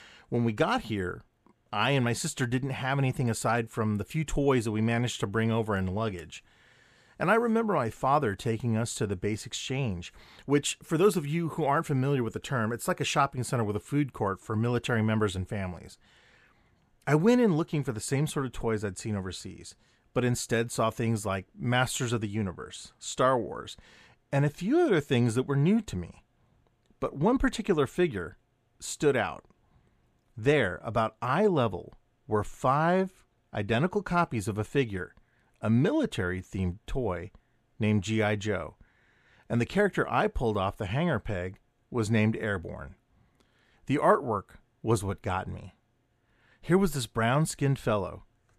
when we got here, I and my sister didn't have anything aside from the few toys that we managed to bring over in luggage. And I remember my father taking us to the base exchange which for those of you who aren't familiar with the term it's like a shopping center with a food court for military members and families. I went in looking for the same sort of toys I'd seen overseas but instead saw things like Masters of the Universe, Star Wars, and a few other things that were new to me. But one particular figure stood out. There, about eye level, were 5 identical copies of a figure a military themed toy named gi joe and the character i pulled off the hanger peg was named airborne the artwork was what got me here was this brown skinned fellow